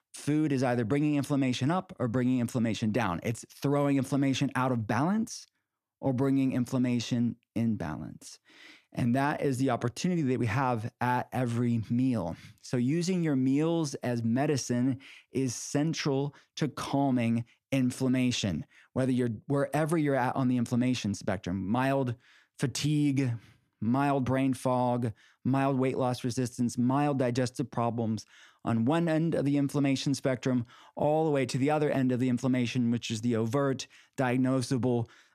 Food is either bringing inflammation up or bringing inflammation down. It's throwing inflammation out of balance or bringing inflammation in balance. And that is the opportunity that we have at every meal. So using your meals as medicine is central to calming inflammation, whether you're wherever you're at on the inflammation spectrum, mild fatigue, Mild brain fog, mild weight loss resistance, mild digestive problems on one end of the inflammation spectrum, all the way to the other end of the inflammation, which is the overt, diagnosable